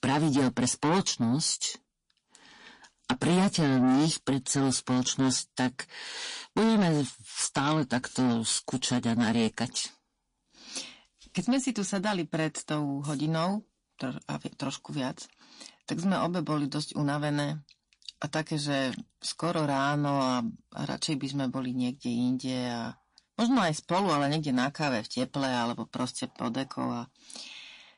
pravidel pre spoločnosť a priateľných pre celú spoločnosť, tak budeme stále takto skúšať a nariekať. Keď sme si tu sadali pred tou hodinou trošku viac, tak sme obe boli dosť unavené a také, že skoro ráno a radšej by sme boli niekde inde a možno aj spolu, ale niekde na káve, v teple alebo proste pod dekou. A,